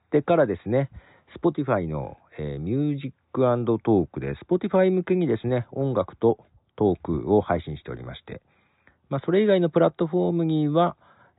てからですね、スポティファイの、えー、ミュージックトークで、スポティファイ向けにですね、音楽とトークを配信しておりまして。まあ、それ以外のプラットフォームには